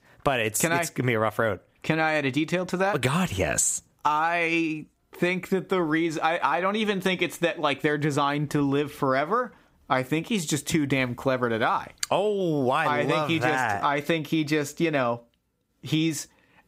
but it's, it's going to be a rough road. Can I add a detail to that? Oh, God, yes. I think that the reason I, I don't even think it's that like they're designed to live forever. I think he's just too damn clever to die. Oh, I, I love think he that. just I think he just, you know, He's,